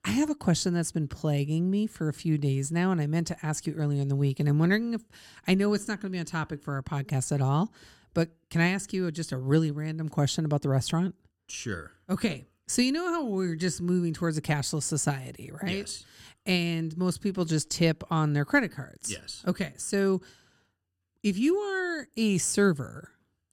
I have a question that's been plaguing me for a few days now, and I meant to ask you earlier in the week, and I'm wondering if I know it's not going to be a topic for our podcast at all. But can I ask you just a really random question about the restaurant? Sure. Okay. So you know how we're just moving towards a cashless society, right? Yes. And most people just tip on their credit cards. Yes. Okay. So if you are a server,